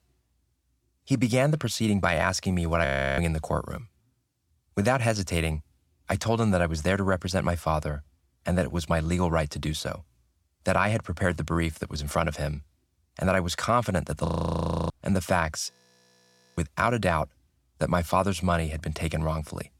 He began the proceeding by asking me what doing in the courtroom. Without hesitating, I told him that I was there to represent my father, and that it was my legal right to do so, that I had prepared the brief that was in front of him, and that I was confident that the and the facts without a doubt, that my father's money had been taken wrongfully.